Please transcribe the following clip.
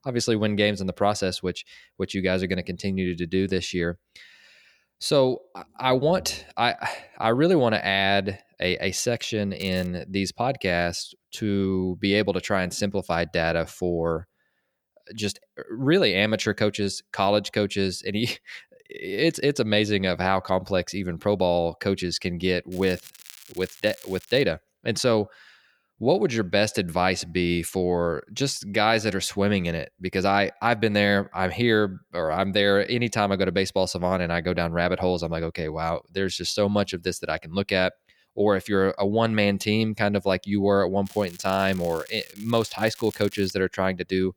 obviously win games in the process, which which you guys are going to continue to do this year. So I want I I really want to add a, a section in these podcasts to be able to try and simplify data for just really amateur coaches, college coaches, And he, it's it's amazing of how complex even pro ball coaches can get with with de- with data. And so what would your best advice be for just guys that are swimming in it? Because I, I've been there, I'm here, or I'm there anytime I go to baseball savant and I go down rabbit holes. I'm like, okay, wow, there's just so much of this that I can look at. Or if you're a one man team, kind of like you were at one point in time, or most high school coaches that are trying to do